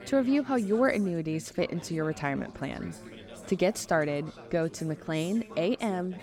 to review how your annuities fit into your retirement plan. To get started, go to